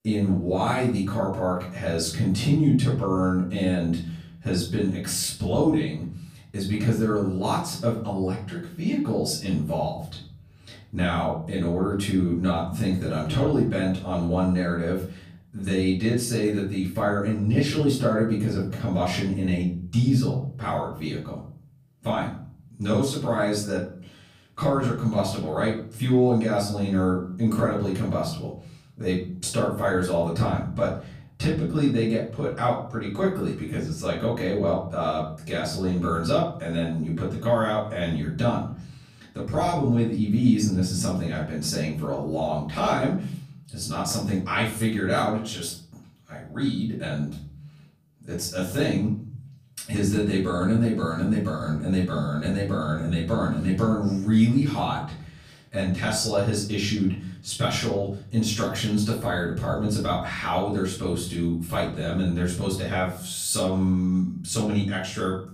in why the car park has continued to burn and has been exploding is because there are lots of electric vehicles involved. Now, in order to not think that I'm totally bent on one narrative, they did say that the fire initially started because of combustion in a diesel powered vehicle. Fine. No surprise that. Cars are combustible, right? Fuel and gasoline are incredibly combustible. They start fires all the time, but typically they get put out pretty quickly because it's like, okay, well, uh, gasoline burns up and then you put the car out and you're done. The problem with EVs, and this is something I've been saying for a long time, is not something I figured out. It's just I read and it's a thing is that they burn and they burn and they burn and they burn and they burn and they burn and they burn really hot and Tesla has issued special instructions to fire departments about how they're supposed to fight them and they're supposed to have some so many extra